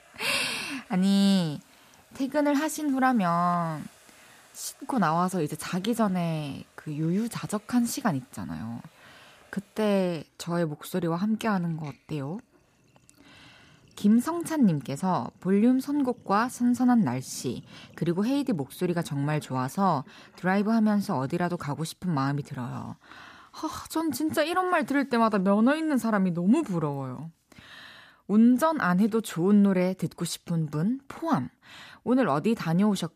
아니, 퇴근을 하신 후라면, 씻고 나와서 이제 자기 전에 그 유유자적한 시간 있잖아요. 그때 저의 목소리와 함께 하는 거 어때요? 김성찬님께서 볼륨 선곡과 선선한 날씨, 그리고 헤이디 목소리가 정말 좋아서 드라이브 하면서 어디라도 가고 싶은 마음이 들어요. 하, 아, 전 진짜 이런 말 들을 때마다 면허 있는 사람이 너무 부러워요. 운전 안 해도 좋은 노래 듣고 싶은 분 포함. 오늘 어디